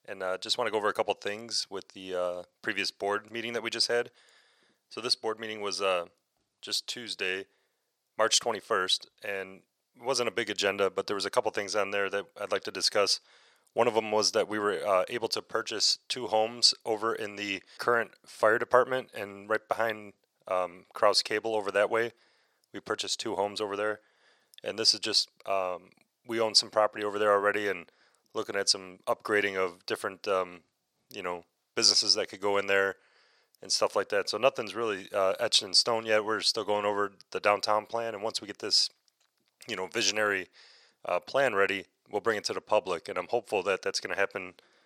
and I uh, just want to go over a couple of things with the uh, previous board meeting that we just had so this board meeting was uh, just Tuesday March 21st and it wasn't a big agenda but there was a couple of things on there that I'd like to discuss one of them was that we were uh, able to purchase two homes over in the current fire department and right behind um, Kraus cable over that way we purchased two homes over there and this is just um, we own some property over there already, and looking at some upgrading of different, um, you know, businesses that could go in there, and stuff like that. So nothing's really uh, etched in stone yet. We're still going over the downtown plan, and once we get this, you know, visionary uh, plan ready, we'll bring it to the public. And I'm hopeful that that's going to happen